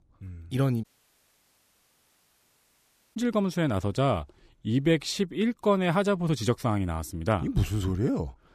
음. 이런 품질 검수에 나서자 211건의 하자 보수 지적 사항이 나왔습니다. 이게 무슨 소리예요?